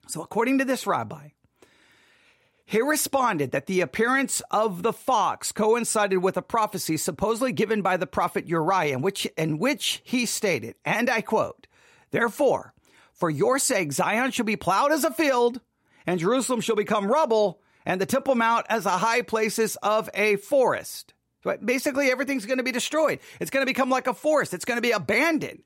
so according to this rabbi he responded that the appearance of the fox coincided with a prophecy supposedly given by the prophet Uriah in which in which he stated and I quote therefore for your sake Zion shall be ploughed as a field and Jerusalem shall become rubble and the temple mount as a high places of a forest but basically everything's going to be destroyed it's going to become like a forest it's going to be abandoned